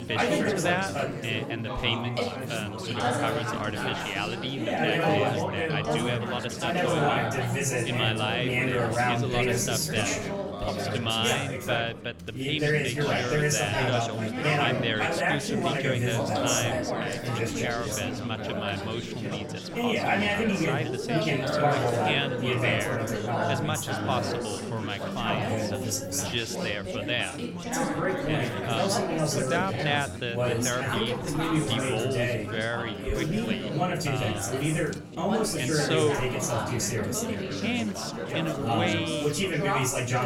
to that and, and the payment um, sort of covers artificiality the fact is that i do have a lot of stuff going on in my life, there is a lot of stuff that pops to mind, but but the payment makes sure that I'm there exclusively during those times. I take care of as much of my emotional needs as possible outside the session so I can be there as much as possible for my clients, just there for them. And um, without that, the the therapy devolves very quickly, um, and so. Hence, in a way,